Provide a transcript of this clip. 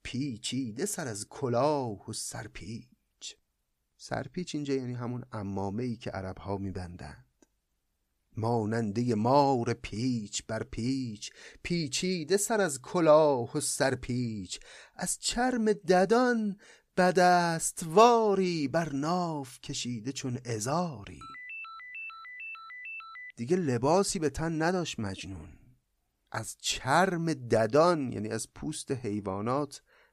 پیچیده سر از کلاه و سرپیچ سرپیچ اینجا یعنی همون امامه ای که عربها ها میبندند ماننده مار پیچ بر پیچ پیچیده سر از کلاه و سرپیچ از چرم ددان بدست واری، بر ناف کشیده چون ازاری دیگه لباسی به تن نداشت مجنون از چرم ددان یعنی از پوست حیوانات